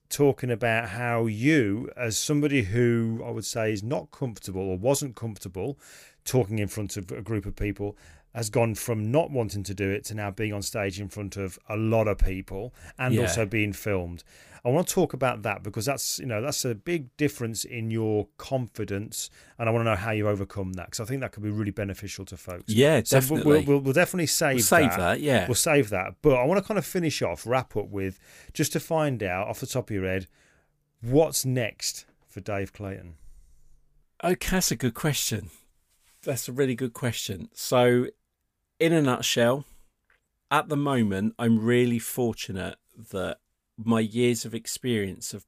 talking about how you, as somebody who I would say is not comfortable or wasn't comfortable, talking in front of a group of people. Has gone from not wanting to do it to now being on stage in front of a lot of people and yeah. also being filmed. I want to talk about that because that's you know that's a big difference in your confidence, and I want to know how you overcome that because I think that could be really beneficial to folks. Yeah, so definitely. We'll, we'll, we'll definitely save, we'll save that. that. Yeah, we'll save that. But I want to kind of finish off, wrap up with just to find out off the top of your head what's next for Dave Clayton. Okay, that's a good question. That's a really good question. So. In a nutshell, at the moment, I'm really fortunate that my years of experience have